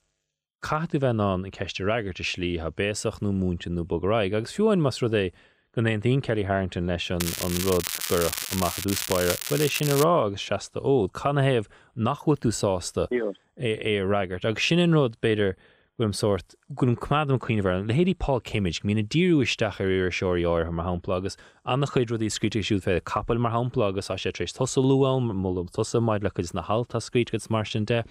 cádhú venan to rágartíslí ha béisachnu muinte nu, nu bograí agus fíoin más róðaí. The Kelly Harrington Nation on Rod a Well, a old. sort. Queen of Paul a dear wish or home am home asha